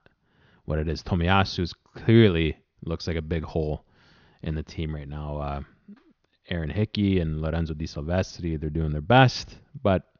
what it is. Tomiassu clearly looks like a big hole in the team right now. Uh, Aaron Hickey and Lorenzo Di Salvestri, they're doing their best, but